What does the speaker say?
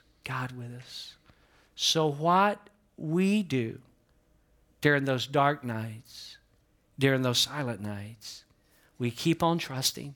God with us. So, what we do during those dark nights, during those silent nights, we keep on trusting